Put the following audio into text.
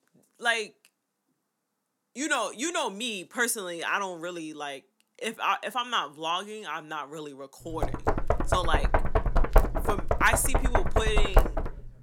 like you know, you know me, personally, I don't really like if I if I'm not vlogging, I'm not really recording. So like from I see people putting